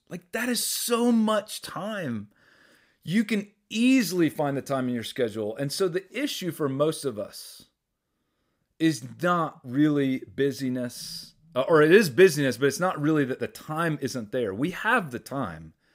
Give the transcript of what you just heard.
like that is so much time. You can Easily find the time in your schedule. And so, the issue for most of us is not really busyness, or it is busyness, but it's not really that the time isn't there. We have the time,